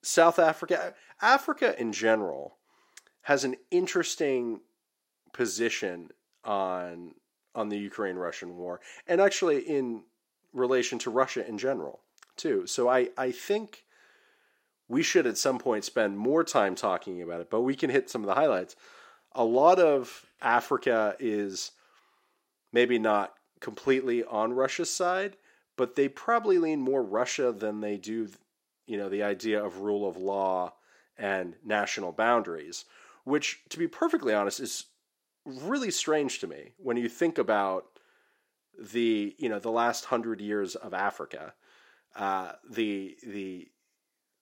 South Africa Africa in general has an interesting position on on the Ukraine Russian war and actually in relation to Russia in general too. So I, I think we should at some point spend more time talking about it, but we can hit some of the highlights. A lot of Africa is maybe not completely on Russia's side but they probably lean more russia than they do you know, the idea of rule of law and national boundaries, which, to be perfectly honest, is really strange to me when you think about the, you know, the last 100 years of africa. Uh, the, the,